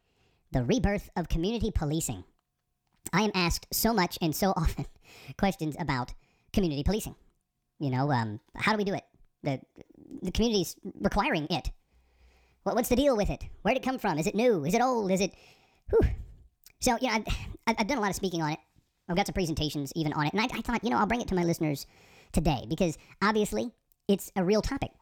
the rebirth of community policing. I am asked so much and so often questions about community policing you know um, how do we do it the the community's requiring it what, what's the deal with it where'd it come from is it new is it old is it whew. so you know i I've, I've, I've done a lot of speaking on it i've got some presentations even on it and i, I thought you know i'll bring it to my listeners today because obviously it's a real topic